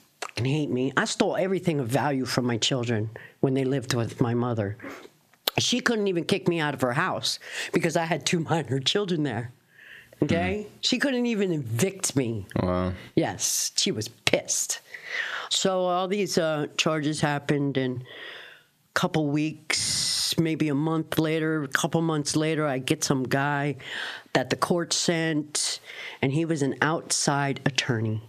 hate me i stole everything of value from my children when they lived with my mother she couldn't even kick me out of her house because i had two minor children there okay mm. she couldn't even evict me wow. yes she was pissed so, all these uh, charges happened, in a couple weeks, maybe a month later, a couple months later, I get some guy that the court sent, and he was an outside attorney.